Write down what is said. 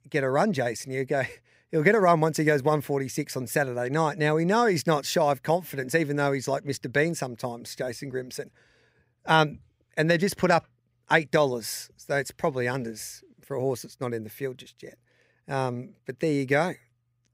get a run jason you go he'll get a run once he goes 146 on saturday night now we know he's not shy of confidence even though he's like mr bean sometimes jason grimson um and they just put up eight dollars so it's probably unders for a horse that's not in the field just yet um but there you go